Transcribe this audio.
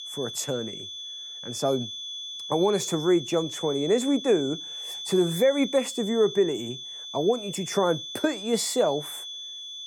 for eternity. And so, I want us to read John 20. And as we do, to the very best of your ability, I want you to try and put yourself